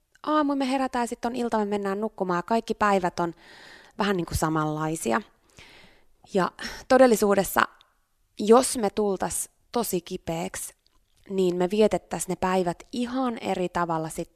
aamu me herätään sitten on ilta, me mennään nukkumaan. Kaikki päivät on vähän niin kuin samanlaisia. Ja todellisuudessa, jos me tultas tosi kipeäksi, niin me vietettäisiin ne päivät ihan eri tavalla